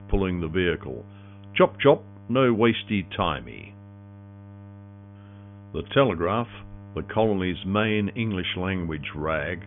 pulling the vehicle, "Chop, chop! No wasty timey." The Telegraph, the colony's main English language rag,